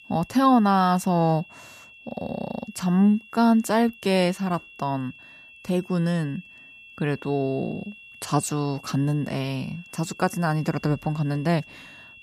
어, 태어나서 어, 잠깐 짧게 살았던 대구는 그래도 자주 갔는데, 자주까지는 아니더라도 몇번 갔는데